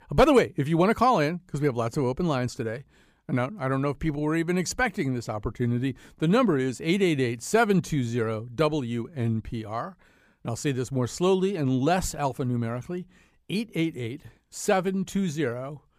By the way, if you want to call in, because we have lots of open lines today, and I don't know if people were even expecting this opportunity, the number is 888-720-WNPR. And I'll say this more slowly and less alphanumerically,